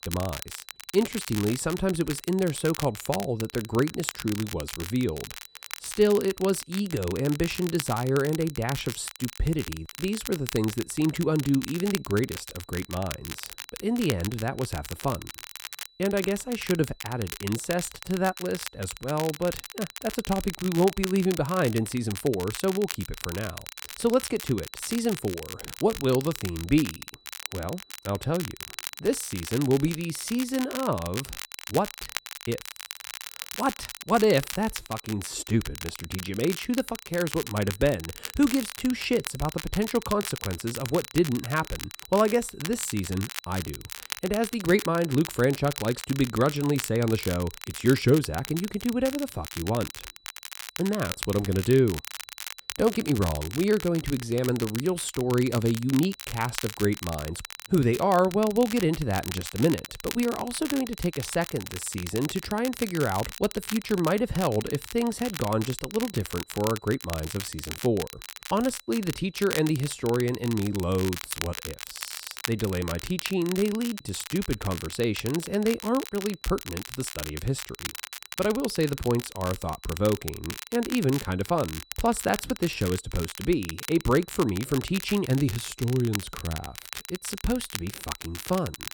demise. Interestingly, sometimes it was in their so called fall that their greatness truly was revealed. Still, it was ego, ambition, desire, and a dash of stupidity. These were the things that seemed to undo even the greatest of great minds. But in the end, that was half the fun. And I guess I should have added incest to that list as well, but eh, that's a topic we won't be leaving behind in season four, so we'll keep it for now. So let's get to it. Season four. What will the theme be? Well, I'll tell you. This season will be the season of. What if? What? What if? That's fucking stupid, Mr. T.G.M.H. Who the fuck cares what might have been? Who gives two shits about the potential consequences of what didn't happen? Well, I guess this season, I do. And as the great mind Luke Franchuk likes to begrudgingly say on the show, it's your show, Zach, and you can do whatever the fuck you want. And that's what I'm gonna do. Don't get me wrong, we are going to examine the real story of a unique cast of great minds. Who they are, well, we'll get into that in just a minute, but we are also going to take a second this season to try and figure out what the future might have held if things had gone just a little different for our great minds of season 4. Honestly, the teacher and the historian in me loathes what ifs. They delay my teaching, they lead to stupid conversations, and they aren't really pertinent to the study of history. But I will say the points are thought-provoking, and even kind of fun. Plus, that's what this show is supposed to be: a break for me from teaching and the historian's craft. It's supposed to be fucking fun.